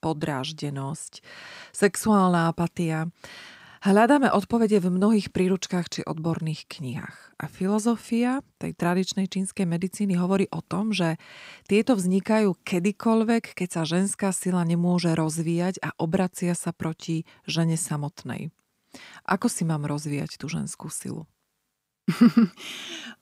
podráždenosť, sexuálna apatia. Hľadáme odpovede v mnohých príručkách či odborných knihách. A filozofia tej tradičnej čínskej medicíny hovorí o tom, že tieto vznikajú kedykoľvek, keď sa ženská sila nemôže rozvíjať a obracia sa proti žene samotnej. Ako si mám rozvíjať tú ženskú silu?